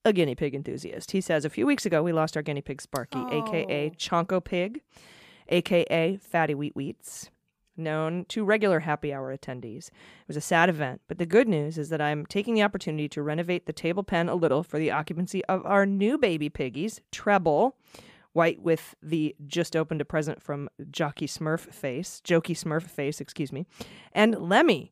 a guinea pig enthusiast. He says, A few weeks ago, we lost our guinea pig Sparky, oh. aka Chonko Pig, aka Fatty Wheat Wheats known to regular happy hour attendees. It was a sad event. But the good news is that I'm taking the opportunity to renovate the table pen a little for the occupancy of our new baby piggies, Treble, White with the Just Opened a Present from Jockey Smurf face, Jokey Smurf Face, excuse me, and Lemmy